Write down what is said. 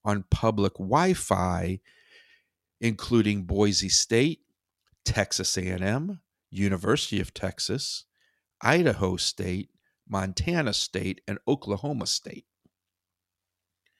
on public wi-fi including boise state texas a&m university of texas idaho state montana state and oklahoma state